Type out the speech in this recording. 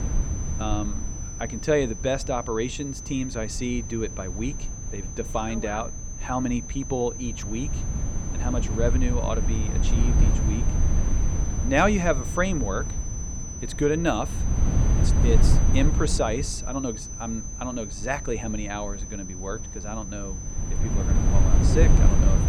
Um, I can tell you the best operations teams I see do it by week. They've defined oh, right. out how many people each week and how much revenue ought to be achieved each week. Now you have a framework, it's good enough. It's, it's imprecise. I don't know I'm I do not know exactly how many hours are going to be worked because I don't know if people are going to call out sick. I don't know if